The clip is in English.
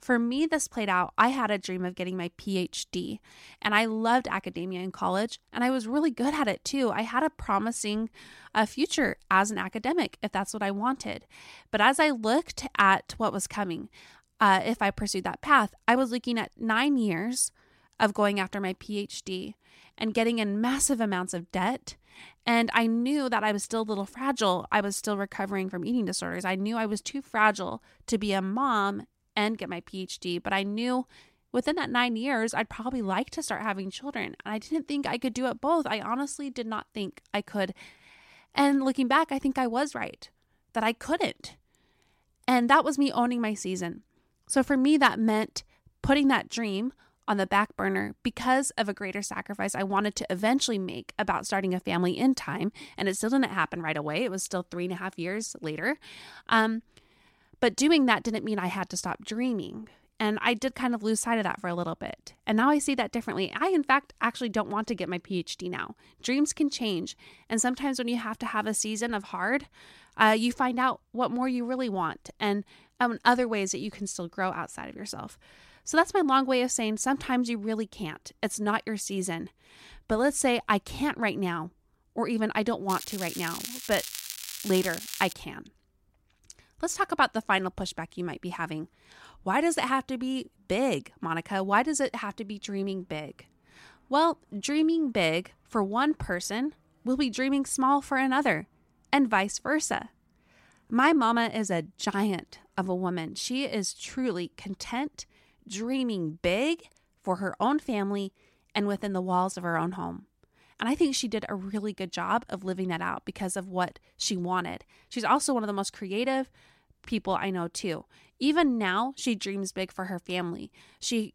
For me, this played out. I had a dream of getting my PhD and I loved academia in college and I was really good at it too. I had a promising uh, future as an academic if that's what I wanted. But as I looked at what was coming, uh, if I pursued that path, I was looking at nine years. Of going after my PhD and getting in massive amounts of debt. And I knew that I was still a little fragile. I was still recovering from eating disorders. I knew I was too fragile to be a mom and get my PhD. But I knew within that nine years, I'd probably like to start having children. And I didn't think I could do it both. I honestly did not think I could. And looking back, I think I was right that I couldn't. And that was me owning my season. So for me, that meant putting that dream. On the back burner because of a greater sacrifice I wanted to eventually make about starting a family in time. And it still didn't happen right away. It was still three and a half years later. Um, but doing that didn't mean I had to stop dreaming. And I did kind of lose sight of that for a little bit. And now I see that differently. I, in fact, actually don't want to get my PhD now. Dreams can change. And sometimes when you have to have a season of hard, uh, you find out what more you really want and um, other ways that you can still grow outside of yourself. So that's my long way of saying sometimes you really can't. It's not your season. But let's say I can't right now, or even I don't want to right now, but later I can. Let's talk about the final pushback you might be having. Why does it have to be big, Monica? Why does it have to be dreaming big? Well, dreaming big for one person will be dreaming small for another, and vice versa. My mama is a giant of a woman. She is truly content dreaming big for her own family and within the walls of her own home. And I think she did a really good job of living that out because of what she wanted. She's also one of the most creative people I know too. Even now she dreams big for her family. She,